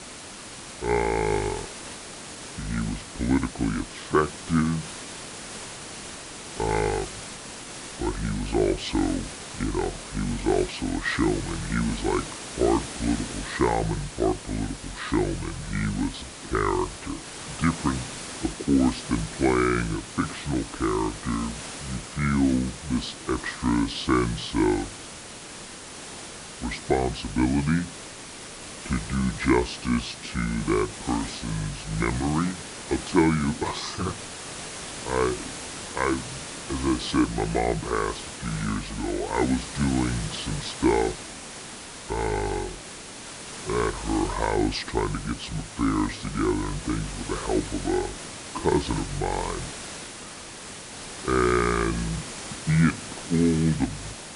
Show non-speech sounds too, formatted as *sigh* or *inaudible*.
uh he was politically effective uh but he was also, you know, he was also a showman. He was like part political shaman, part political showman. He was a character. Different, of course, than playing a fictional character. You feel this extra sense of responsibility to do justice to that person's memory. I'll tell you *laughs* I I as I said, my mom passed a few years ago. I was doing some stuff uh, at her house trying to get some affairs together and things with the help of a cousin of mine. And he had pulled